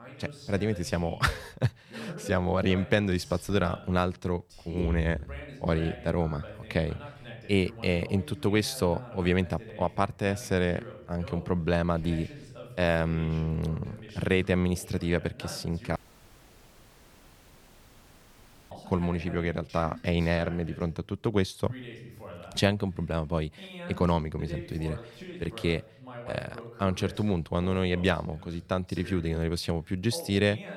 cioè, praticamente stiamo... stiamo riempiendo di spazzatura un altro comune fuori da Roma, ok? E eh, in tutto questo, ovviamente, a parte essere... Anche un problema di ehm, rete amministrativa perché si incastra col municipio che in realtà è inerme di fronte a tutto questo. C'è anche un problema poi economico, mi sento di dire, perché eh, a un certo punto, quando noi abbiamo così tanti rifiuti che non li possiamo più gestire,